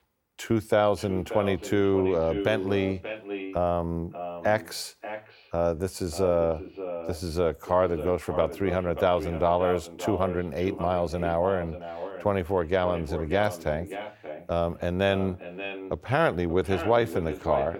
2022 uh, Bentley um, X. Uh, this is a this is a car that goes for about three hundred thousand dollars, two hundred and eight miles an hour, and twenty four gallons in a gas tank. Um, and then, apparently, with his wife in the car